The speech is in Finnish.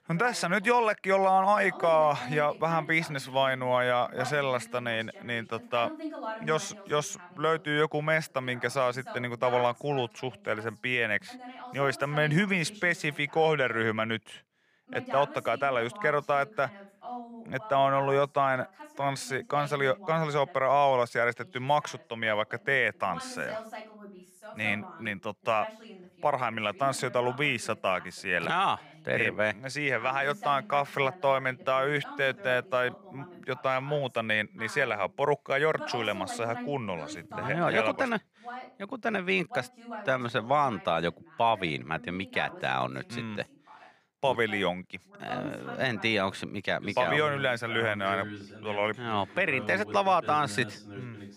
no tässä nyt jollekin, jolla on aikaa ja vähän bisnesvainua ja, ja, sellaista, niin, niin tota, jos, jos, löytyy joku mesta, minkä saa sitten niin tavallaan kulut suhteellisen pieneksi, niin olisi tämmöinen hyvin spesifi kohderyhmä nyt. Että ottakaa, täällä just kerrotaan, että, että, on ollut jotain tanssi, kansali, järjestetty maksuttomia vaikka T-tansseja. Niin, niin tota, Parhaimmillaan tanssijoita ollut 500 siellä. Ah, terve. Niin siihen vähän jotain kaffella toimintaa, tai jotain muuta, niin, niin siellähän on porukkaa jortsuilemassa ihan kunnolla sitten. No joo, joku, tänne, joku tänne vinkkasi tämmöisen Vantaan, joku pavin, mä en tiedä mikä tämä on nyt mm. sitten. Paviljonki. En tiedä, onko se mikä. mikä Paviljon on. yleensä lyhenee aina. Oli... Joo, perinteiset lavatanssit mm.